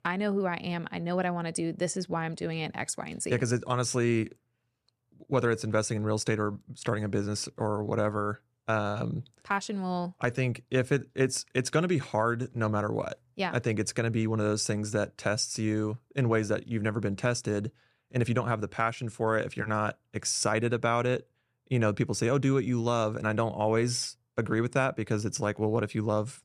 I know who I am, I know what I want to do. This is why I'm doing it. X, Y, and Z. Yeah, because honestly. Whether it's investing in real estate or starting a business or whatever, um, passion will. I think if it it's it's going to be hard no matter what. Yeah. I think it's going to be one of those things that tests you in ways that you've never been tested. And if you don't have the passion for it, if you're not excited about it, you know, people say, "Oh, do what you love." And I don't always agree with that because it's like, well, what if you love